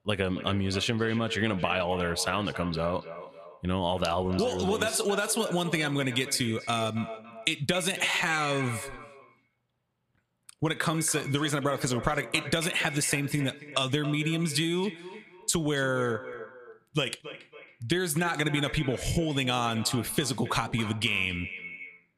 like a, a musician, very much, you're going to buy all their sound that comes out. You know, all the albums. Well, well, that's well, that's one thing I'm going to get to. Um, it doesn't have when it comes to the reason i brought a physical product it doesn't have the same thing that other mediums do to where like there's not going to be enough people holding on to a physical copy of a game